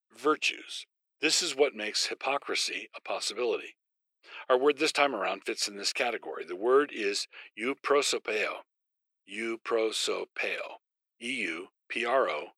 virtues this is what makes hypocrisy a possibility our word this time around fits in this category the word is euprosapeo